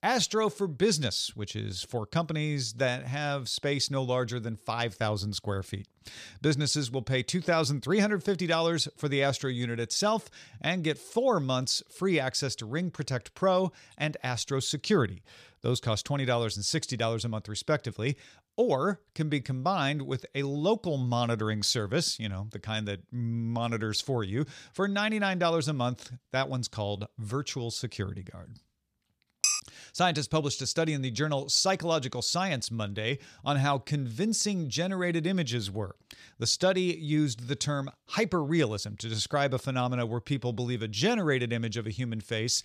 Astro for Business, which is for companies that have space no larger than 5,000 square feet. Businesses will pay $2,350 for the Astro unit itself and get four months free access to Ring Protect Pro and Astro Security. Those cost $20 and $60 a month, respectively, or can be combined with a local monitoring service, you know, the kind that monitors for you, for $99 a month. That one's called Virtual Security Guard. Scientists published a study in the journal Psychological Science Monday on how convincing generated images were. The study used the term hyperrealism to describe a phenomenon where people believe a generated image of a human face